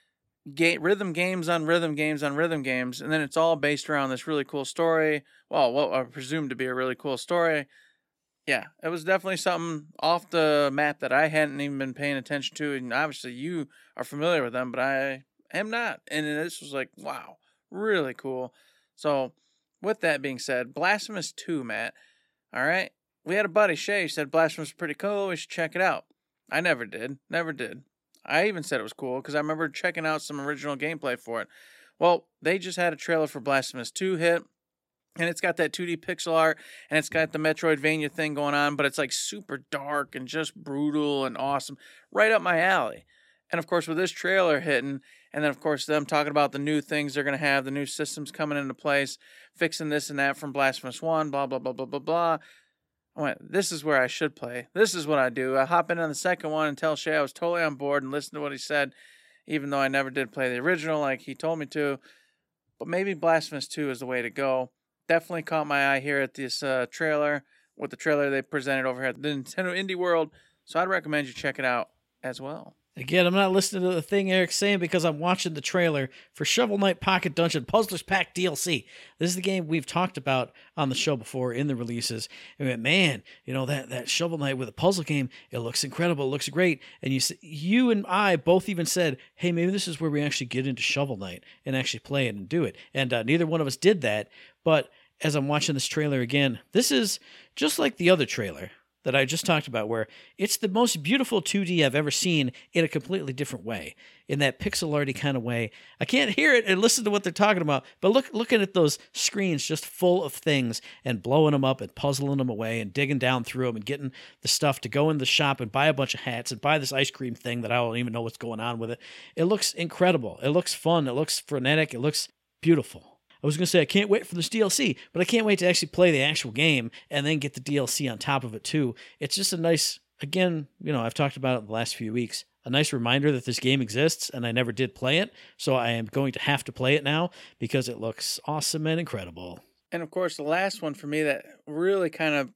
game rhythm games on rhythm games on rhythm games and then it's all based around this really cool story well what i presume to be a really cool story yeah it was definitely something off the map that i hadn't even been paying attention to and obviously you are familiar with them but i am not and this was like wow really cool so With that being said, Blasphemous 2, Matt. All right. We had a buddy Shay who said Blasphemous is pretty cool. We should check it out. I never did. Never did. I even said it was cool because I remember checking out some original gameplay for it. Well, they just had a trailer for Blasphemous 2 hit, and it's got that 2D pixel art and it's got the Metroidvania thing going on, but it's like super dark and just brutal and awesome. Right up my alley. And of course, with this trailer hitting, and then of course, them talking about the new things they're going to have, the new systems coming into place, fixing this and that from Blasphemous One, blah, blah, blah, blah, blah, blah. I went, this is where I should play. This is what I do. I hop in on the second one and tell Shay I was totally on board and listen to what he said, even though I never did play the original like he told me to. But maybe Blasphemous Two is the way to go. Definitely caught my eye here at this uh, trailer with the trailer they presented over here at the Nintendo Indie World. So I'd recommend you check it out as well. Again, I'm not listening to the thing Eric's saying because I'm watching the trailer for Shovel Knight Pocket Dungeon Puzzler's Pack DLC. This is the game we've talked about on the show before in the releases. I and mean, man, you know, that, that Shovel Knight with a puzzle game, it looks incredible. It looks great. And you, you and I both even said, hey, maybe this is where we actually get into Shovel Knight and actually play it and do it. And uh, neither one of us did that. But as I'm watching this trailer again, this is just like the other trailer that I just talked about, where it's the most beautiful 2D I've ever seen in a completely different way, in that pixelarty kind of way. I can't hear it and listen to what they're talking about, but look, looking at those screens just full of things and blowing them up and puzzling them away and digging down through them and getting the stuff to go in the shop and buy a bunch of hats and buy this ice cream thing that I don't even know what's going on with it. It looks incredible. It looks fun. It looks frenetic. It looks beautiful. I was gonna say I can't wait for this DLC, but I can't wait to actually play the actual game and then get the DLC on top of it too. It's just a nice, again, you know, I've talked about it in the last few weeks. A nice reminder that this game exists, and I never did play it, so I am going to have to play it now because it looks awesome and incredible. And of course, the last one for me that really kind of